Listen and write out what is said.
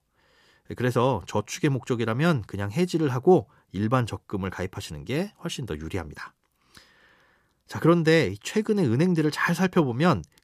그래서 저축의 목적이라면 그냥 해지를 하고 일반 적금을 가입하시는 게 훨씬 더 유리합니다. 자, 그런데 최근에 은행들을 잘 살펴보면